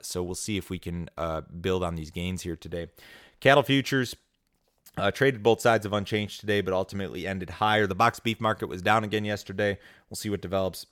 so we'll see if we can uh, build on these gains here today. Cattle futures uh, traded both sides of unchanged today, but ultimately ended higher. The box beef market was down again yesterday. We'll see what develops